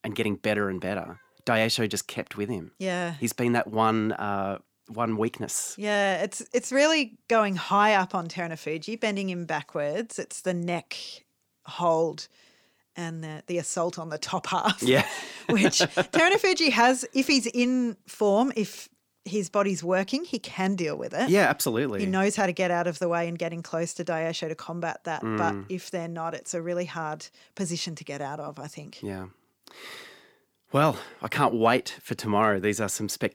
and getting better and better, daiyo just kept with him. Yeah. He's been that one uh, one weakness. Yeah, it's it's really going high up on Terra Fuji, bending him backwards. It's the neck hold and the, the assault on the top half. Yeah. which Terra Fuji has, if he's in form, if. His body's working, he can deal with it. Yeah, absolutely. He knows how to get out of the way and getting close to Daeisho to combat that. Mm. But if they're not, it's a really hard position to get out of, I think. Yeah. Well, I can't wait for tomorrow. These are some